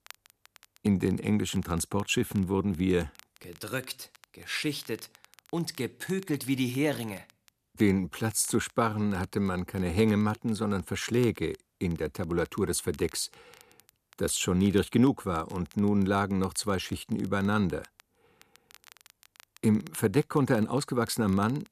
In den englischen Transportschiffen wurden wir »gedrückt« geschichtet und gepökelt wie die heringe den platz zu sparen hatte man keine hängematten sondern verschläge in der tabulatur des verdecks das schon niedrig genug war und nun lagen noch zwei schichten übereinander im verdeck konnte ein ausgewachsener mann